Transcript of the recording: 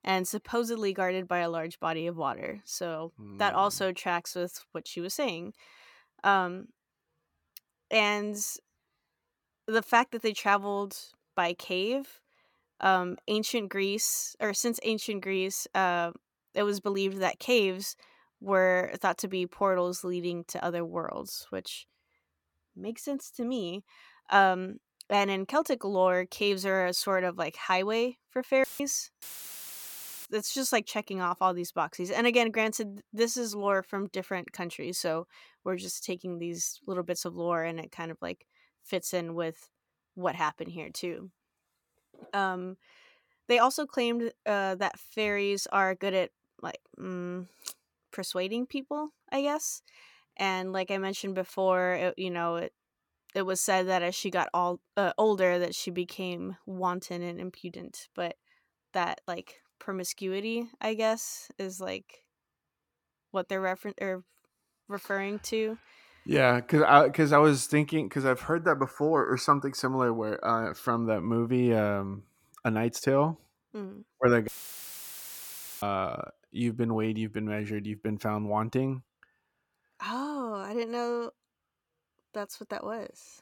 and supposedly guarded by a large body of water. So mm. that also tracks with what she was saying. Um, and the fact that they traveled by cave, um, ancient Greece, or since ancient Greece, uh, it was believed that caves were thought to be portals leading to other worlds, which makes sense to me um, and in Celtic lore caves are a sort of like highway for fairies it's it's just like checking off all these boxes and again granted this is lore from different countries so we're just taking these little bits of lore and it kind of like fits in with what happened here too. Um, they also claimed uh, that fairies are good at like mm, um, Persuading people, I guess, and like I mentioned before, it, you know, it it was said that as she got all uh, older, that she became wanton and impudent. But that like promiscuity, I guess, is like what they're reference or referring to. Yeah, because I because I was thinking because I've heard that before or something similar where uh, from that movie, um, A Knight's Tale, mm-hmm. where the guy Uh, you've been weighed you've been measured you've been found wanting oh i didn't know that's what that was